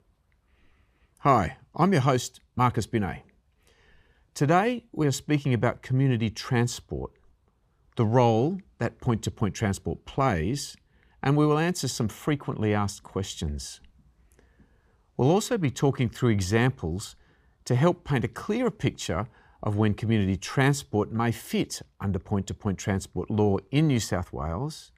Hi, I'm your host, Marcus Binet. Today, we are speaking about community transport, the role that point to point transport plays, and we will answer some frequently asked questions. We'll also be talking through examples to help paint a clearer picture of when community transport may fit under point to point transport law in New South Wales.